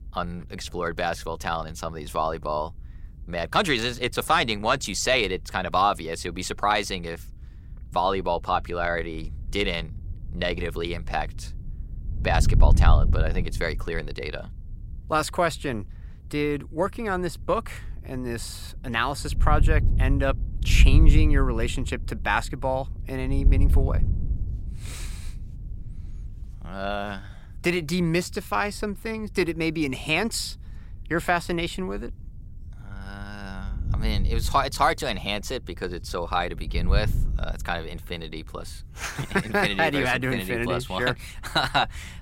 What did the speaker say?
unexplored basketball talent in some of these volleyball mad countries. It's a finding. Once you say it, it's kind of obvious. It would be surprising if volleyball popularity didn't negatively impact. Basketball talent, but I think it's very clear in the data. Last question. Did working on this book and this analysis project end up changing your relationship to basketball in any meaningful way? Uh, Did it demystify some things? Did it maybe enhance your fascination with it? Uh, I mean it was hard, it's hard to enhance it because it's so high to begin with. Uh, it's kind of infinity plus. infinity, infinity, infinity plus sure. one. uh